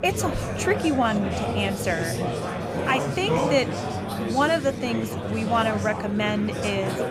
It's a tricky one to answer. I think that. One of the things we want to recommend is